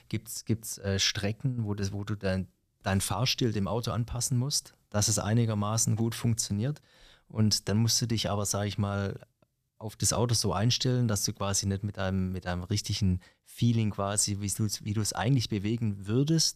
gibt es äh, Strecken, wo, das, wo du dein, dein Fahrstil dem Auto anpassen musst, dass es einigermaßen gut funktioniert. Und dann musst du dich aber, sage ich mal, auf das Auto so einstellen, dass du quasi nicht mit einem, mit einem richtigen Feeling quasi, wie du es wie eigentlich bewegen